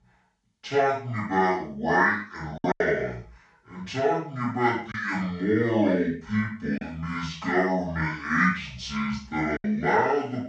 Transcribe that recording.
Talking about right and wrong, and talking about the immoral people in these government agencies that allow the